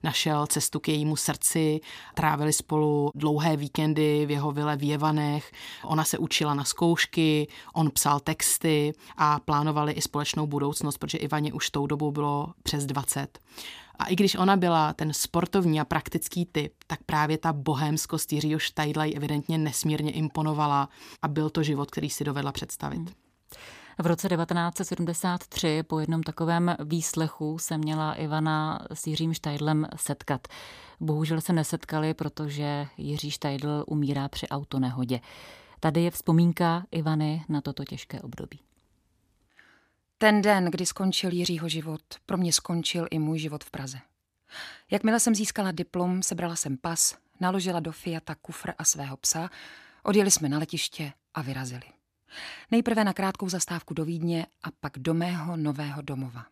našel cestu k jejímu srdci. Trávili spolu dlouhé víkendy v jeho vile v Jevanech. Ona se učila na zkoušky, on psal texty a plánovali i společnou budoucnost, protože Ivaně už tou dobu bylo přes 20. A i když ona byla ten sportovní a praktický typ, tak právě ta bohémskost Jiřího Štajdla ji evidentně nesmírně imponovala a byl to život, který si dovedla představit. V roce 1973 po jednom takovém výslechu se měla Ivana s Jiřím Štajdlem setkat. Bohužel se nesetkali, protože Jiří Štajdl umírá při autonehodě. Tady je vzpomínka Ivany na toto těžké období. Ten den, kdy skončil Jiřího život, pro mě skončil i můj život v Praze. Jakmile jsem získala diplom, sebrala jsem pas, naložila do Fiata kufr a svého psa, odjeli jsme na letiště a vyrazili. Nejprve na krátkou zastávku do Vídně a pak do mého nového domova.